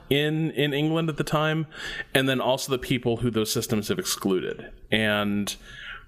in in England at the time, and then also the people who those systems have excluded and